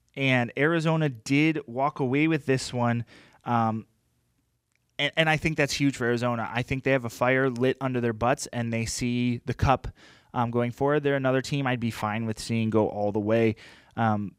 And Arizona did walk away with this one, um, and, and I think that's huge for Arizona. I think they have a fire lit under their butts and they see the cup um, going forward. They're another team I'd be fine with seeing go all the way. Um,